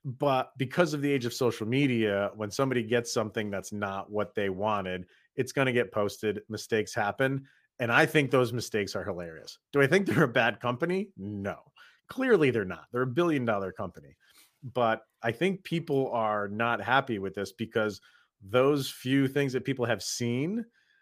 But because of the age of social media, when somebody gets something that's not what they wanted, it's going to get posted, mistakes happen. And I think those mistakes are hilarious. Do I think they're a bad company? No, clearly they're not. They're a billion dollar company, but I think people are not happy with this because. Those few things that people have seen